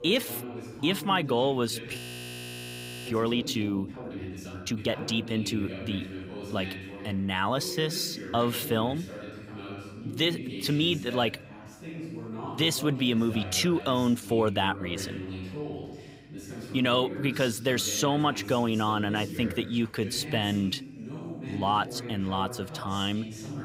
if if my goal was purely to to get deep into the like. Analysis of film, this to me, that like this would be a movie to own for that reason, you know, because there's so much going on, and I think that you could spend lots and lots of time